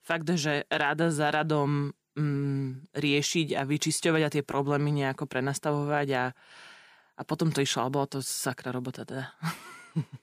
fakt, že rada za radom m, riešiť a vyčisťovať a tie problémy nejako prenastavovať a a potom to išlo, alebo to sakra robota teda.